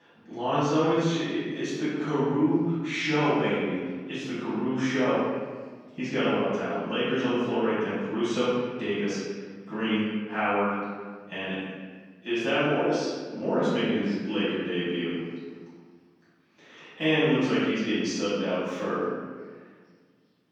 Lonzo. It's, it's the Carew show, baby. It's the Carew show. He's got a lot of talent. Lakers on the floor right then. Caruso, Davis, Green, Howard. And is that Morris? Morris making his Laker debut. And it looks like he's getting subbed out for.